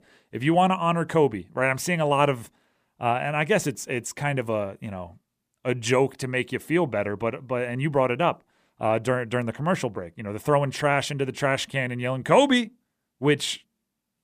if you want to honor kobe right i'm seeing a lot of uh, and i guess it's it's kind of a you know a joke to make you feel better but but and you brought it up uh, during during the commercial break you know the throwing trash into the trash can and yelling kobe which